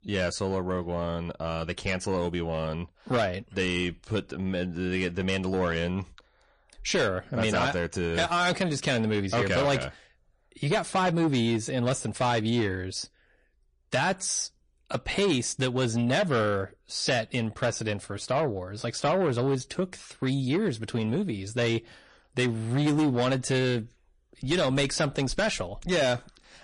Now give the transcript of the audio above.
Yeah, Solo, Rogue One. Uh, they canceled Obi Wan. Right. They put the, they the Mandalorian. Sure, I That's mean, out I, there too. I'm kind of just counting the movies here, okay, but okay. like, you got five movies in less than five years. That's a pace that was never set in precedent for Star Wars. Like, Star Wars always took three years between movies. They, they really wanted to, you know, make something special. Yeah.